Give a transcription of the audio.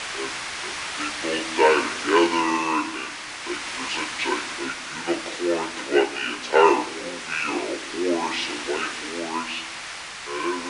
and they both die together. And then like there's a like a unicorn throughout the entire movie, or a horse, a white horse. And it, it